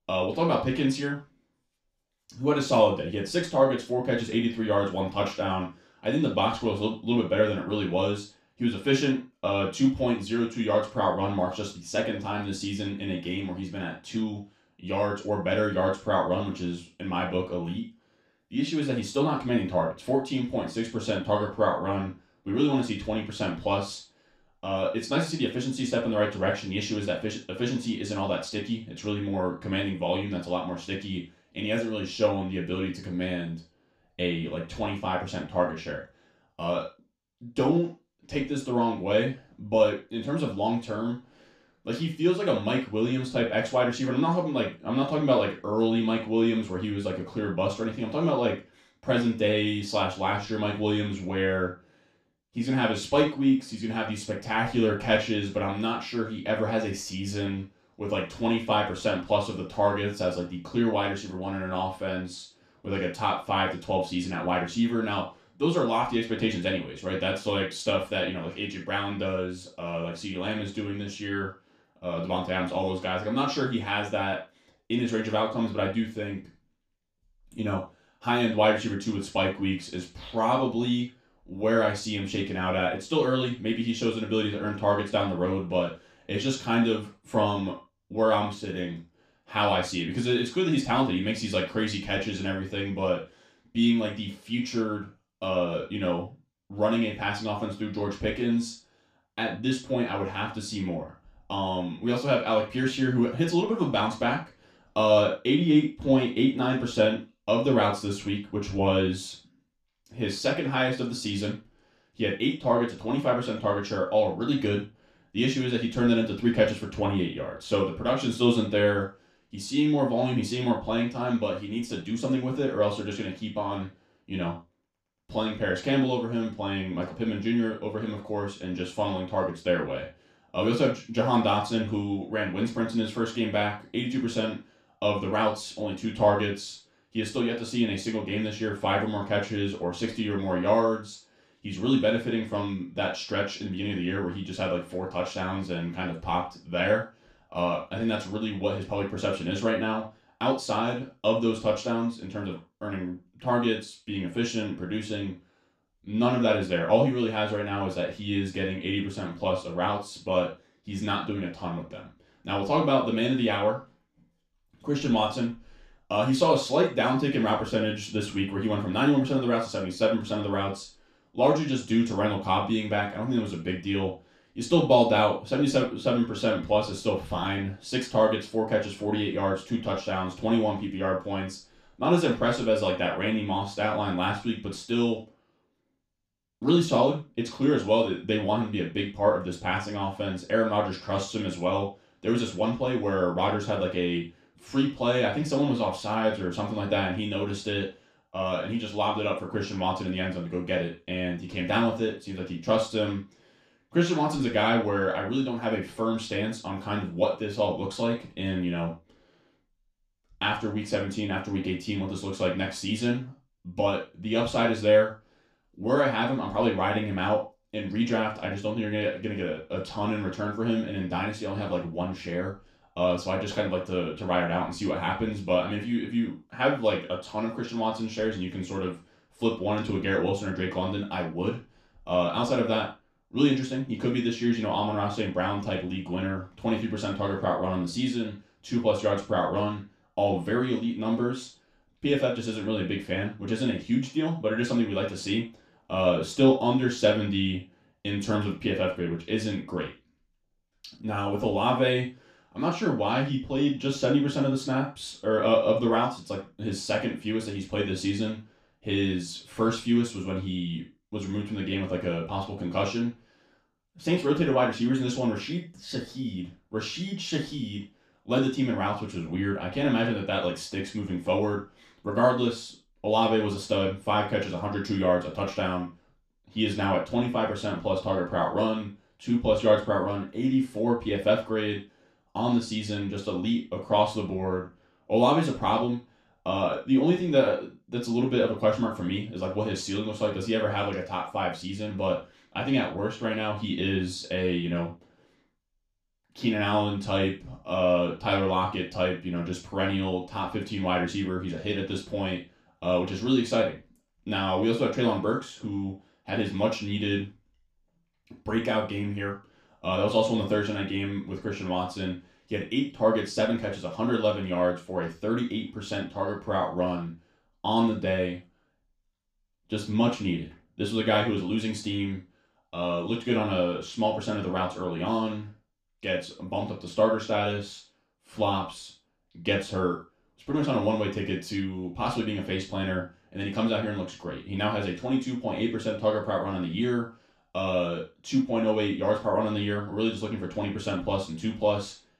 uh, we'll talk about Pickens here, who he had a solid day. He had six targets, four catches, eighty three yards, one touchdown. I think the box score was a little, little bit better than it really was. He was efficient, uh, two point zero two yards per out run, marks just the second time this season in a game where he's been at two yards or better yards per out run, which is in my book elite the issue is that he's still not commanding targets 14.6% target per out run we really want to see 20% plus uh, it's nice to see the efficiency step in the right direction the issue is that fish efficiency isn't all that sticky it's really more commanding volume that's a lot more sticky and he hasn't really shown the ability to command a like 25% target share uh, don't take this the wrong way but in terms of long term like he feels like a Mike Williams type X wide receiver. And I'm not like I'm not talking about like early Mike Williams where he was like a clear bust or anything. I'm talking about like present day slash last year Mike Williams where he's gonna have his spike weeks. He's gonna have these spectacular catches, but I'm not sure he ever has a season with like 25 percent plus of the targets as like the clear wide receiver one in an offense with like a top five to twelve season at wide receiver. Now those are lofty expectations, anyways, right? That's like stuff that you know like AJ Brown does, uh, like CD Lamb is doing this year. Uh, Devonta Adams, all those guys. Like I'm not sure he has that in his range of outcomes, but I do think, you know, high end wide receiver two with spike weeks is probably where I see him shaking out at. It's still early. Maybe he shows an ability to earn targets down the road, but it's just kind of from where I'm sitting, how I see it. Because it's clear that he's talented. He makes these like crazy catches and everything, but being like the featured uh, you know, running a passing offense through George Pickens, at this point I would have to see more. Um, we also have Alec Pierce here, who hits a little bit of a bounce back. Uh, 88.89% of the routes this week, which was his second highest of the season. He had eight targets, a 25% target share, all really good. The issue is that he turned that into three catches for 28 yards. So the production still isn't there. He's seeing more volume, he's seeing more playing time, but he needs to do something with it, or else they're just going to keep on, you know, playing Paris Campbell over him, playing Michael Pittman Jr. over him, of course, and just funneling targets their way. Uh, we also have Jahan Dotson, who ran wind sprints in his first game back. 82% of the routes, only two targets. He is still yet to see in a single game this year five or more catches or 60 or more yards. He's really benefiting from that stretch in the beginning of the year where he just had like four touchdowns and kind of popped there. Uh, I think that's really what his public perception is right now. Outside of those touchdowns, in terms of earning targets, being efficient, producing. None of that is there. All he really has right now is that he is getting 80% plus of routes, but he's not doing a ton with them. Now, we'll talk about the man of the hour, Christian Watson. Uh, he saw a slight downtick in route percentage this week, where he went from 91% of the routes to 77% of the routes, largely just due to Randall Cobb being back. I don't think it was a big deal. He still balled out. 77% plus is still fine. Six targets, four catches, 48 yards, two touchdowns, 21 PPR points. Not as impressive as like that Randy Moss stat line last week, but still Really solid. It's clear as well that they want him to be a big part of this passing offense. Aaron Rodgers trusts him as well. There was this one play where Rodgers had like a free play. I think someone was off sides or something like that, and he noticed it. Uh, and he just lobbed it up for Christian Watson in the end zone to go get it. And he came down with it. it. Seems like he trusts him. Christian Watson's a guy where I really don't have a firm stance on kind of what this all looks like in, you know, after week 17, after week 18, what this looks like next season. But the upside is there where i have him, i'm probably riding him out in redraft. i just don't think you're going to get a, a ton in return for him and in dynasty i only have like one share. Uh, so i just kind of like to, to ride it out and see what happens. but i mean, if you if you have like a ton of christian watson shares and you can sort of flip one into a garrett wilson or drake london, i would. Uh, outside of that, really interesting. he could be this year's, you know, Amon ross and brown type league winner. 23% target per out run on the season. two plus yards per out run. all very elite numbers. pff just isn't really a big fan, which isn't a huge deal, but it is something we like to see. Uh, still under 70 in terms of PFF grade, which isn't great. Now with Olave, I'm not sure why he played just 70% of the snaps or uh, of the routes. It's like his second fewest that he's played this season. His first fewest was when he was removed from the game with like a possible concussion. Saints rotated wide receivers in this one. Rashid Shahid, Rashid Shahid led the team in routes, which is weird. I can't imagine that that like sticks moving forward regardless. Olave was a stud. Five catches, 102 yards, a touchdown. He is now at 25% plus target per out run, two plus yards per out run, 84 PFF grade on the season. Just elite across the board. Olave's a problem. Uh, the only thing that that's a little bit of a question mark for me is like what his ceiling looks like. Does he ever have like a top five season? But I think at worst right now he is a you know, Keenan Allen type, uh, Tyler Lockett type. You know, just perennial top fifteen wide receiver. He's a hit at this point. Uh, which is really exciting. Now, we also have Traylon Burks, who had his much needed breakout game here. Uh, that was also on the Thursday night game with Christian Watson. He had eight targets, seven catches, 111 yards for a 38% target per route run on the day. Just much needed. This was a guy who was losing steam, uh, looked good on a small percent of the routes early on, gets bumped up to starter status, flops, gets hurt. It's pretty much on a one-way ticket to possibly being a face planner, and then he comes out here and looks great. He now has a 22.8% target per run on the year, uh, 2.08 yards per run on the year. We're really just looking for 20% plus and two plus.